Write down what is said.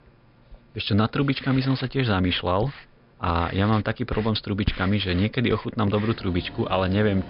Ešte nad trubičkami som sa tiež zamýšľal a ja mám taký problém s trubičkami, že niekedy ochutnám dobrú trubičku, ale neviem